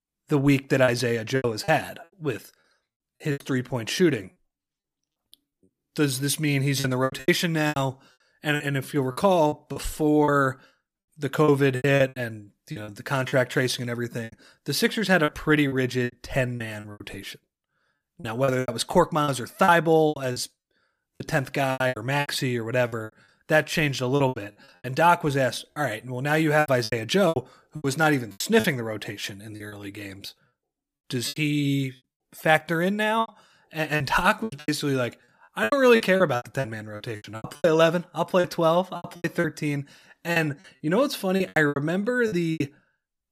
the week that Isaiah Joe has had with his three point shooting. Does this mean he's in the rotation now? And and if you'll recall, before the COVID hit and you know the contract tracing and everything the sixers had a pretty rigid 10 man rotation now whether that was cork miles or thibault as the 10th guy or Maxi or whatever that changed a little bit and doc was asked all right well now you have isaiah joe who was not even sniffing the rotation in the early games does he factor in now and doc was basically like i don't really care about the 10 man rotation i'll play 11 i'll play 12 i'll play 13 and you know what's funny? I remember the